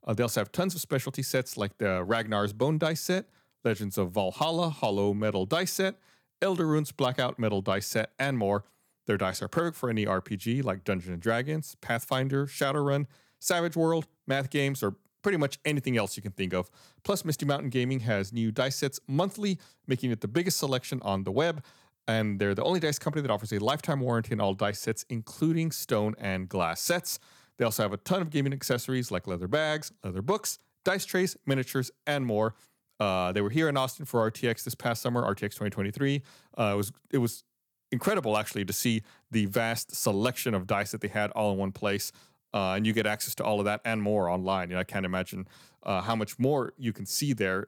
Uh, they also have tons of specialty sets like the Ragnar's Bone Dice Set, Legends of Valhalla Hollow Metal Dice Set, Elder Runes Blackout Metal Dice Set, and more. Their dice are perfect for any RPG like Dungeons & Dragons, Pathfinder, Shadowrun, Savage World, math games, or pretty much anything else you can think of. Plus, Misty Mountain Gaming has new dice sets monthly, making it the biggest selection on the web, and they're the only dice company that offers a lifetime warranty on all dice sets, including stone and glass sets. They also have a ton of gaming accessories like leather bags, leather books, dice trays, miniatures, and more. Uh, they were here in Austin for RTX this past summer, RTX 2023. Uh, it, was, it was incredible, actually, to see the vast selection of dice that they had all in one place. Uh, and you get access to all of that and more online. You know, I can't imagine uh, how much more you can see there,